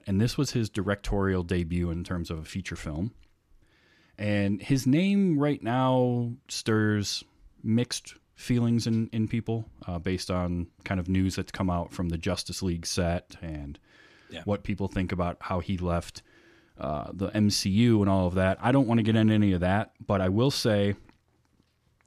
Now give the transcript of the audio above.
And this was his directorial debut in terms of a feature film. And his name right now stirs mixed feelings in, in people uh, based on kind of news that's come out from the Justice League set and yeah. what people think about how he left uh, the MCU and all of that. I don't want to get into any of that, but I will say